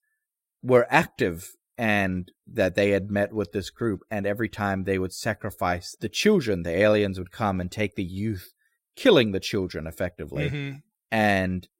were active and that they had met with this group and every time they would sacrifice the children the aliens would come and take the youth killing the children effectively mm-hmm. and